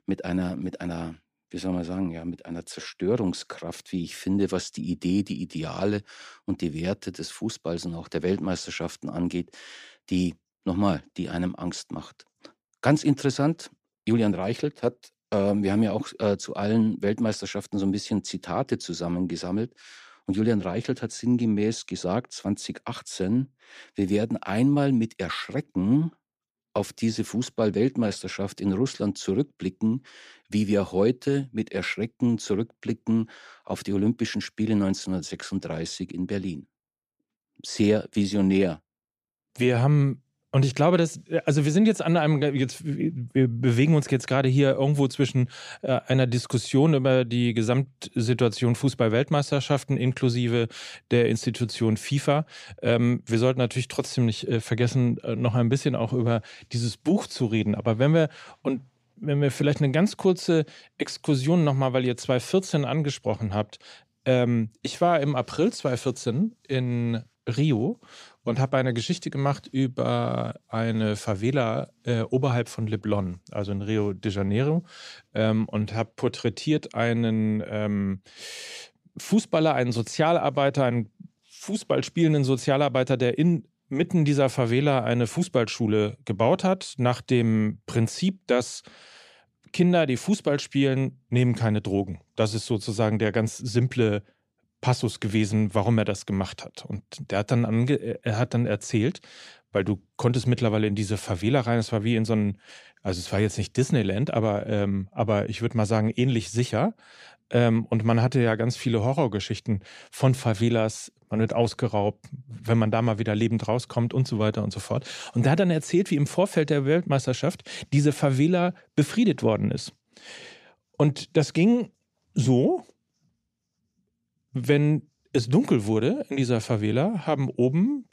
einer Zerstörungskraft, wie ich finde, was die Idee, die Ideale und die Werte des Fußballs und auch der Weltmeisterschaften angeht, die nochmal, die einem Angst macht. Ganz interessant, Julian Reichelt hat, äh, wir haben ja auch äh, zu allen Weltmeisterschaften so ein bisschen Zitate zusammengesammelt. Und Julian Reichelt hat sinngemäß gesagt: 2018, wir werden einmal mit Erschrecken auf diese Fußball-Weltmeisterschaft in Russland zurückblicken, wie wir heute mit Erschrecken zurückblicken auf die Olympischen Spiele 1936 in Berlin. Sehr visionär. Wir haben. Und ich glaube, dass, also wir sind jetzt an einem, jetzt, wir bewegen uns jetzt gerade hier irgendwo zwischen äh, einer Diskussion über die Gesamtsituation Fußball-Weltmeisterschaften inklusive der Institution FIFA. Ähm, wir sollten natürlich trotzdem nicht äh, vergessen, noch ein bisschen auch über dieses Buch zu reden. Aber wenn wir, und wenn wir vielleicht eine ganz kurze Exkursion nochmal, weil ihr 2014 angesprochen habt. Ähm, ich war im April 2014 in Rio und habe eine Geschichte gemacht über eine Favela äh, oberhalb von Leblon, also in Rio de Janeiro. Ähm, und habe porträtiert einen ähm, Fußballer, einen Sozialarbeiter, einen fußballspielenden Sozialarbeiter, der inmitten dieser Favela eine Fußballschule gebaut hat. Nach dem Prinzip, dass Kinder, die Fußball spielen, nehmen keine Drogen. Das ist sozusagen der ganz simple Passus gewesen, warum er das gemacht hat. Und der hat dann, ange- hat dann erzählt, weil du konntest mittlerweile in diese Favela rein. Es war wie in so ein, also es war jetzt nicht Disneyland, aber ähm, aber ich würde mal sagen ähnlich sicher. Ähm, und man hatte ja ganz viele Horrorgeschichten von Favelas. Man wird ausgeraubt, wenn man da mal wieder lebend rauskommt und so weiter und so fort. Und der hat dann erzählt, wie im Vorfeld der Weltmeisterschaft diese Favela befriedet worden ist. Und das ging so. Wenn es dunkel wurde in dieser Favela, haben oben